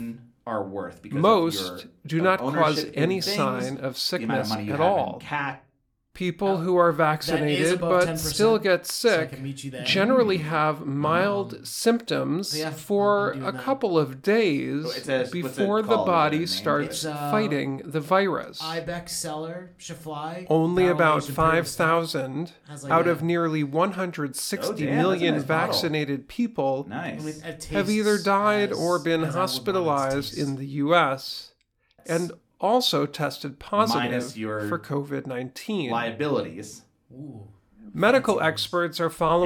Most do not cause any sign of sickness at all. People who are vaccinated but still get sick generally have mild symptoms for a couple of days before the body starts fighting the virus. Only about 5,000 out of nearly 160 million vaccinated people. Have either died or been hospitalized in the US and also tested positive for COVID 19. Medical experts are